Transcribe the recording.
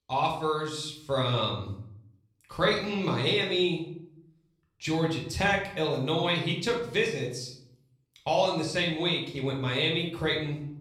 offers from creighton miami georgia tech illinois he took visits all in the same week he went miami creighton